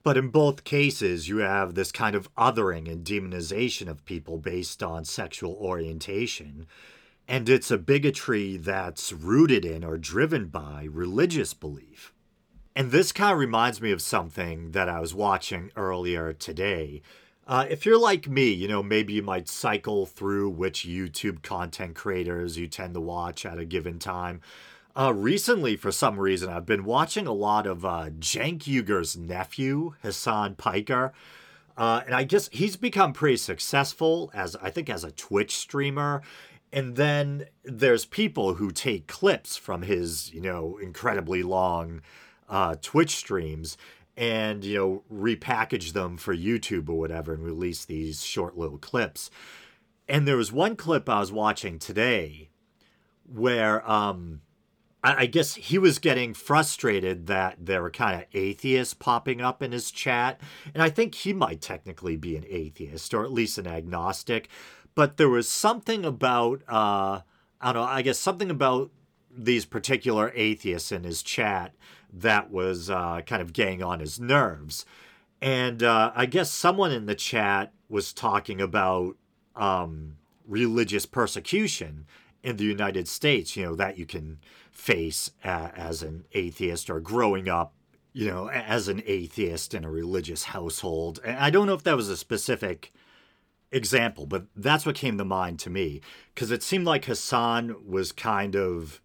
But in both cases, you have this kind of othering and demonization of people based on sexual orientation. And it's a bigotry that's rooted in or driven by religious belief. And this kind of reminds me of something that I was watching earlier today. Uh, if you're like me, you know, maybe you might cycle through which YouTube content creators you tend to watch at a given time. Uh, recently, for some reason, I've been watching a lot of Jank uh, Uger's nephew, Hassan Piker. Uh, and I guess he's become pretty successful as I think, as a twitch streamer. And then there's people who take clips from his, you know, incredibly long uh, twitch streams and you know repackage them for youtube or whatever and release these short little clips and there was one clip i was watching today where um i guess he was getting frustrated that there were kind of atheists popping up in his chat and i think he might technically be an atheist or at least an agnostic but there was something about uh i don't know i guess something about these particular atheists in his chat that was uh, kind of getting on his nerves. And uh, I guess someone in the chat was talking about um, religious persecution in the United States, you know, that you can face uh, as an atheist or growing up, you know, as an atheist in a religious household. And I don't know if that was a specific example, but that's what came to mind to me because it seemed like Hassan was kind of